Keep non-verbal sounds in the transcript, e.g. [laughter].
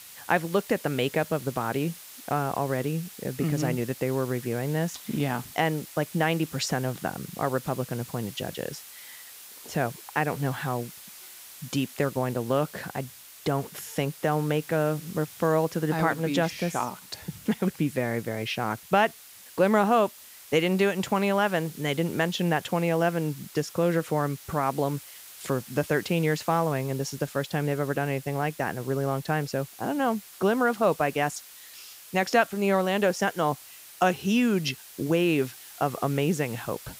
i've looked at the makeup of the body uh, already, because mm-hmm. I knew that they were reviewing this, yeah, and like ninety percent of them are Republican-appointed judges. So I don't know how deep they're going to look. I don't think they'll make a referral to the Department I would be of Justice. Shocked, [laughs] I would be very, very shocked. But glimmer of hope—they didn't do it in 2011, and they didn't mention that 2011 disclosure form problem for the 13 years following. And this is the first time they've ever done anything like that in a really long time. So I don't know. Glimmer of hope, I guess. Next up from the Orlando Sentinel, a huge wave of amazing hope.